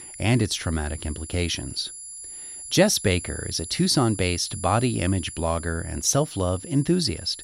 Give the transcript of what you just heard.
and its traumatic implications. Jess Baker is a Tucson-based body image blogger and self-love enthusiast,